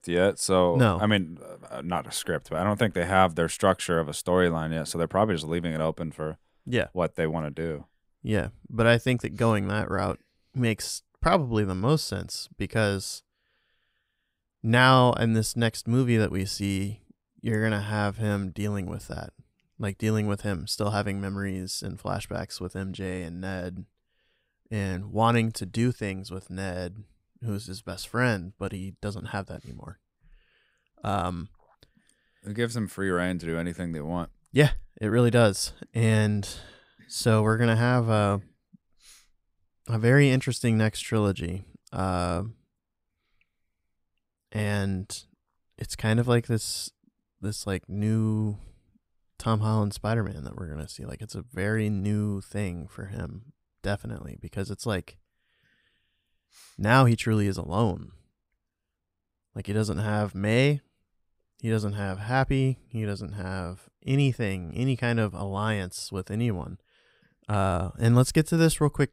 yet. So, no. I mean, uh, not a script, but I don't think they have their structure of a storyline yet. So they're probably just leaving it open for yeah what they want to do. Yeah, but I think that going that route makes probably the most sense because now in this next movie that we see, you're gonna have him dealing with that, like dealing with him still having memories and flashbacks with MJ and Ned. And wanting to do things with Ned, who's his best friend, but he doesn't have that anymore. Um It gives them free rein to do anything they want. Yeah, it really does. And so we're gonna have a, a very interesting next trilogy. Uh, and it's kind of like this, this like new Tom Holland Spider-Man that we're gonna see. Like it's a very new thing for him. Definitely, because it's like now he truly is alone. Like, he doesn't have May, he doesn't have Happy, he doesn't have anything, any kind of alliance with anyone. Uh, and let's get to this real quick,